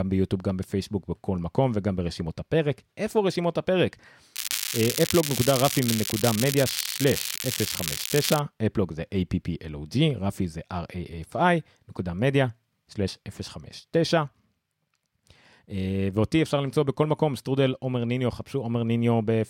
ביוטיוב, גם בפייסבוק, בכל מקום וגם ברשימות הפרק. איפה רשימות הפרק? אפלוג.רפי.מדיה/059, אפלוג זה A-PPLוג, רפי זה R-A-F-I.מדיה/059. Ee, ואותי אפשר למצוא בכל מקום, סטרודל עומר ניניו, חפשו עומר ניניו